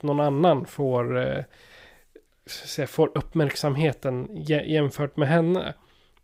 någon annan får får uppmärksamheten jämfört med henne.